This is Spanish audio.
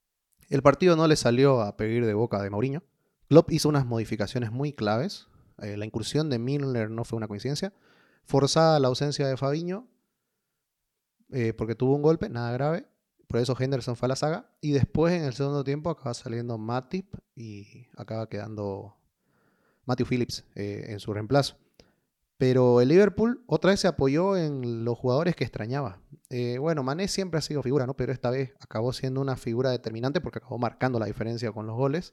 el partido no le salió a pedir de boca de Mauriño. Klopp hizo unas modificaciones muy claves. Eh, la incursión de Miller no fue una coincidencia. Forzada la ausencia de Fabiño, eh, porque tuvo un golpe, nada grave, por eso Henderson fue a la saga, y después en el segundo tiempo acaba saliendo Matip y acaba quedando Matthew Phillips eh, en su reemplazo. Pero el Liverpool otra vez se apoyó en los jugadores que extrañaba. Eh, bueno, Mané siempre ha sido figura, ¿no? pero esta vez acabó siendo una figura determinante porque acabó marcando la diferencia con los goles.